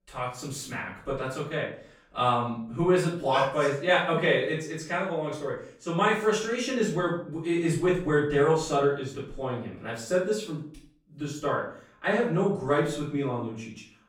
talked some smack, but that's okay. Um, who isn't blocked what? by? Yeah, okay. It's it's kind of a long story. So my frustration is where is with where Daryl Sutter is deploying him, and I've said this from the start. I have no gripes with Milan Lucic.